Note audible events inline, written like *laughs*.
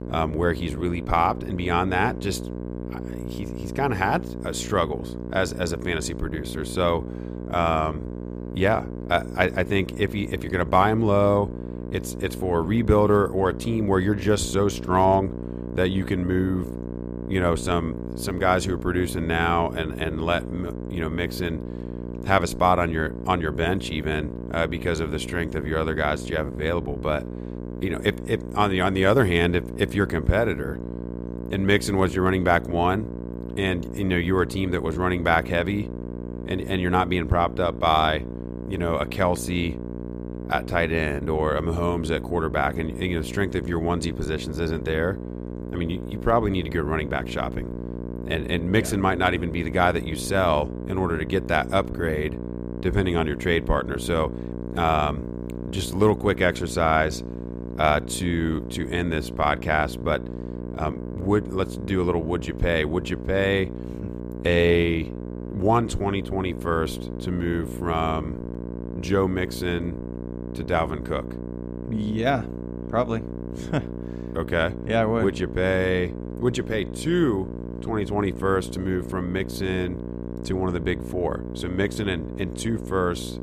um, where he's really popped, and beyond that, just he, he's kind of had struggles as as a fantasy producer. So um, yeah, I I think if you if you're gonna buy him low, it's it's for a rebuilder or a team where you're just so strong that you can move you know some. Some guys who are producing now and and let you know Mixon have a spot on your on your bench even uh, because of the strength of your other guys that you have available. But you know if if on the on the other hand if if you're a competitor and Mixon was your running back one and you know you're a team that was running back heavy and, and you're not being propped up by you know a Kelsey at tight end or a Mahomes at quarterback and, and you know strength of your onesie positions isn't there. I mean you you probably need to get running back shopping. And, and Mixon yeah. might not even be the guy that you sell in order to get that upgrade, depending on your trade partner. So, um, just a little quick exercise uh, to to end this podcast. But um, would let's do a little. Would you pay? Would you pay a one twenty twenty first to move from Joe Mixon to Dalvin Cook? Yeah, probably. *laughs* okay. Yeah, I would. Would you pay? Would you pay two? 2020 first to move from Mixon to one of the Big Four. So Mixon and two two first